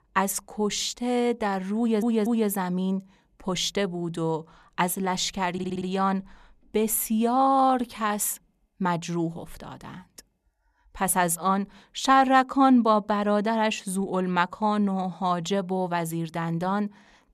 از کشته در روی زمین پشته بود و از لشکریان بسیار کس مجروح افتادند. پس از آن شرکان با برادرش زوال مکان و حاجب و وزیردندان